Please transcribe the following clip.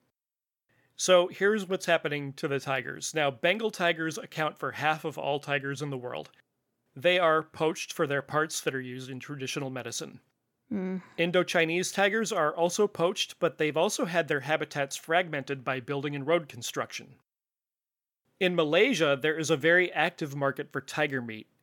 So here's what's happening to the tigers. Now, Bengal tigers account for half of all tigers in the world. They are poached for their parts that are used in traditional medicine. Mm. Indo-Chinese tigers are also poached, but they've also had their habitats fragmented by building and road construction. In Malaysia, there is a very active market for tiger meat.